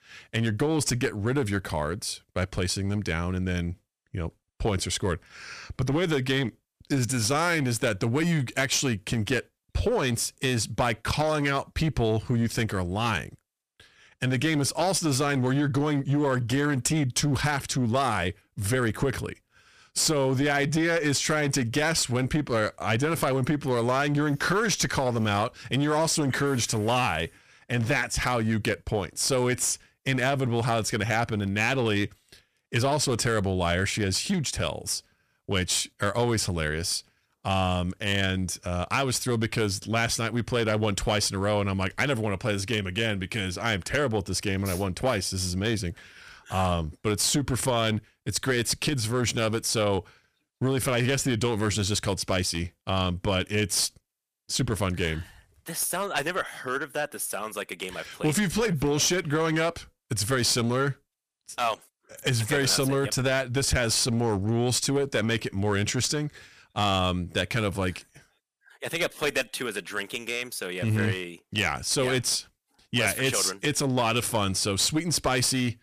and your goal is to get rid of your cards by placing them down, and then you know points are scored. But the way the game is designed is that the way you actually can get points is by calling out people who you think are lying. And the game is also designed where you're going, you are guaranteed to have to lie very quickly. So the idea is trying to guess when people are, identify when people are lying. You're encouraged to call them out and you're also encouraged to lie. And that's how you get points. So it's inevitable how it's going to happen. And Natalie is also a terrible liar, she has huge tells which are always hilarious um, and uh, i was thrilled because last night we played i won twice in a row and i'm like i never want to play this game again because i am terrible at this game and i won twice this is amazing um, but it's super fun it's great it's a kid's version of it so really fun i guess the adult version is just called spicy um, but it's a super fun game this sound i never heard of that this sounds like a game i played. well if you played bullshit like- growing up it's very similar oh it's okay, very similar it, yep. to that. This has some more rules to it that make it more interesting. Um that kind of like I think I played that too as a drinking game, so yeah, mm-hmm. very Yeah, so yeah. it's yeah, it's children. it's a lot of fun. So sweet and spicy,